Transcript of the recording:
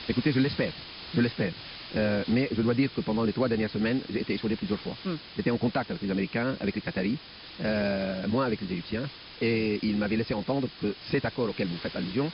Écoutez, je l'espère. Je l'espère. Euh, mais je dois dire que pendant les trois dernières semaines, j'ai été échoué plusieurs fois. Mmh. J'étais en contact avec les Américains, avec les Qataris, euh, moins avec les Égyptiens, et ils m'avaient laissé entendre que cet accord auquel vous faites allusion